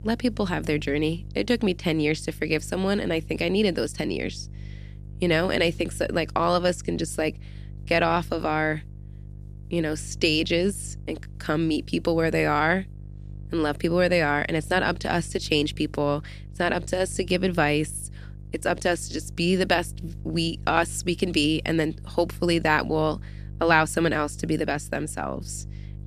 let people have their journey. It took me 10 years to forgive someone, and I think I needed those 10 years you know and i think that so, like all of us can just like get off of our you know stages and come meet people where they are and love people where they are and it's not up to us to change people it's not up to us to give advice it's up to us to just be the best we us we can be and then hopefully that will allow someone else to be the best themselves